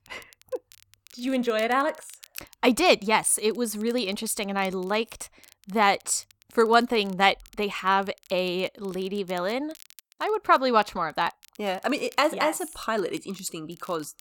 did you enjoy it alex. i did yes it was really interesting and i liked that for one thing that they have a lady villain i would probably watch more of that yeah i mean as yes. as a pilot it's interesting because